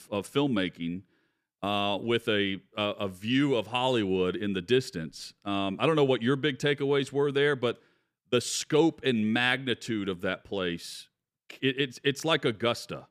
of filmmaking uh, with a, a a view of Hollywood in the distance. Um, I don't know what your big takeaways were there, but the scope and magnitude of that place it, it's it's like Augusta.